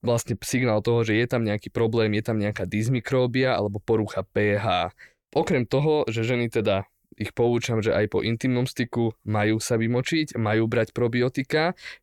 vlastne signál toho, že je tam nejaký problém, je tam nejaká dysmikróbia alebo porucha pH. Okrem toho, že ženy teda ich poučam, že aj po intimnom styku majú sa vymočiť, majú brať probiotika,